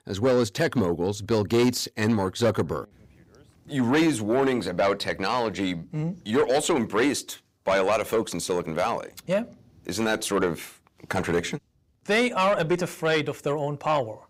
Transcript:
as well as tech moguls bill gates and mark zuckerberg you raise warnings about technology mm-hmm. you're also embraced by a lot of folks in silicon valley yeah isn't that sort of contradiction they are a bit afraid of their own power